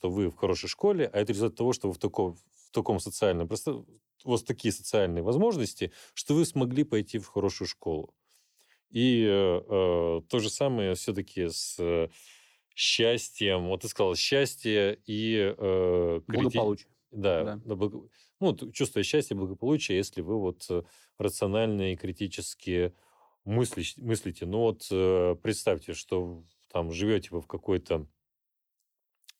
вы в хорошей школе, а это результат того, что вы в таком, в таком социальном... У вас такие социальные возможности, что вы смогли пойти в хорошую школу. И э, то же самое все-таки с счастьем. Вот ты сказал, счастье и... Э, крит... Благополучие. Да. да. Ну, вот чувство счастья и благополучия, если вы вот рационально и критически мысли... мыслите. Ну вот э, представьте, что вы, там, живете вы в какой-то